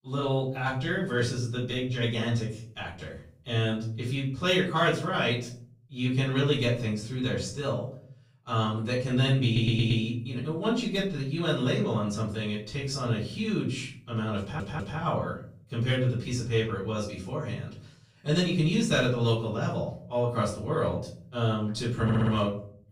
little actor versus the big gigantic actor and if you play your cards right you can really get things through there still um, that can then be you know once you get the un label on something it takes on a huge amount of power compared to the piece of paper it was beforehand and then you can use that at the local level all across the world um, to promote